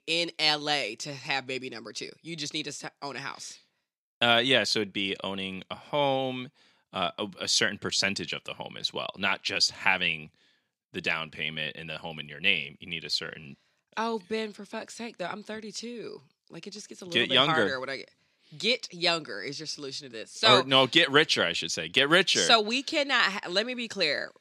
in L.A. to have baby number two? You just need to own a house. Uh Yeah, so it'd be owning a home, uh, a, a certain percentage of the home as well, not just having the down payment in the home in your name. You need a certain. Oh, Ben! For fuck's sake, though, I'm 32. Like it just gets a little get bit younger. harder when I get. Get younger is your solution to this. So or, no, get richer. I should say get richer. So we cannot. Ha- Let me be clear